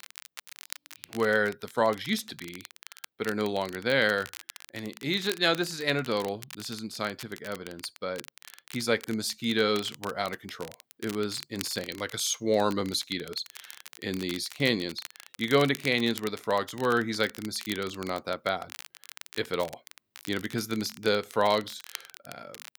where the frogs used to be but are no longer there. And he, he's now, this is anecdotal, this isn't scientific evidence, but he's like, the mosquitoes were out of control, it was insane like a swarm of mosquitoes in these canyons. You go into canyons where the frogs were. He's like, the mosquitoes were not that bad, if at all, you know, because the the frogs,